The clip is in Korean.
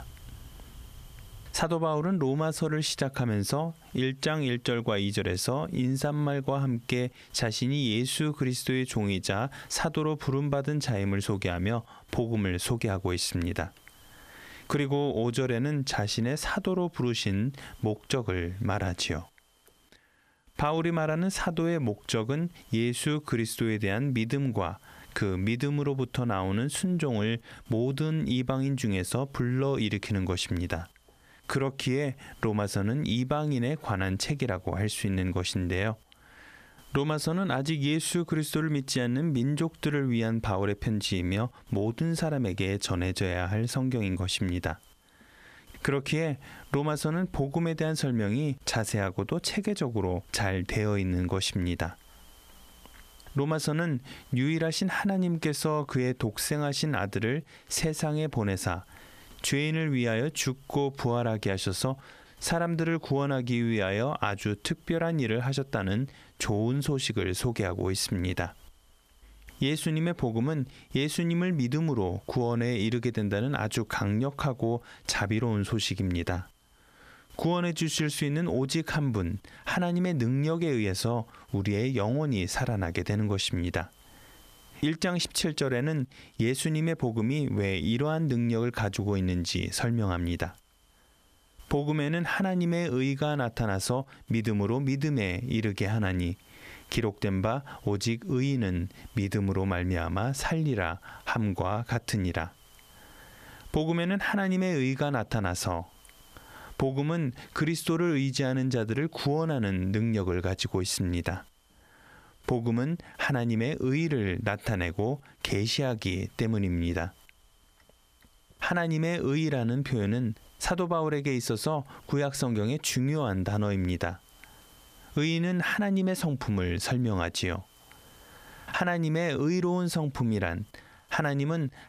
사도 바울은 로마서를 시작하면서 1장 1절과 2절에서 인사말과 함께 자신이 예수 그리스도의 종이자 사도로 부름 받은 자임을 소개하며 복음을 소개하고 있습니다. 그리고 5절에는 자신의 사도로 부르신 목적을 말하지요. 바울이 말하는 사도의 목적은 예수 그리스도에 대한 믿음과 그 믿음으로부터 나오는 순종을 모든 이방인 중에서 불러일으키는 것입니다. 그렇기에 로마서는 이방인에 관한 책이라고 할수 있는 것인데요. 로마서는 아직 예수 그리스도를 믿지 않는 민족들을 위한 바울의 편지이며 모든 사람에게 전해져야 할 성경인 것입니다. 그렇기에 로마서는 복음에 대한 설명이 자세하고도 체계적으로 잘 되어 있는 것입니다. 로마서는 유일하신 하나님께서 그의 독생하신 아들을 세상에 보내사 죄인을 위하여 죽고 부활하게 하셔서 사람들을 구원하기 위하여 아주 특별한 일을 하셨다는 좋은 소식을 소개하고 있습니다. 예수님의 복음은 예수님을 믿음으로 구원에 이르게 된다는 아주 강력하고 자비로운 소식입니다. 구원해 주실 수 있는 오직 한 분, 하나님의 능력에 의해서 우리의 영혼이 살아나게 되는 것입니다. 1장 17절에는 예수님의 복음이 왜 이러한 능력을 가지고 있는지 설명합니다. 복음에는 하나님의 의가 나타나서 믿음으로 믿음에 이르게 하나니 기록된 바 오직 의인은 믿음으로 말미암아 살리라 함과 같으니라. 복음에는 하나님의 의가 나타나서 복음은 그리스도를 의지하는 자들을 구원하는 능력을 가지고 있습니다. 복음은 하나님의 의를 나타내고 시하기 때문입니다. 하나님의 의라는 표현은 사도 바울에게 있어서 구약 성경의 중요한 단어입니다. 의는 하나님의 성품을 설명하지요. 하나님의 의로운 성품이란 하나님은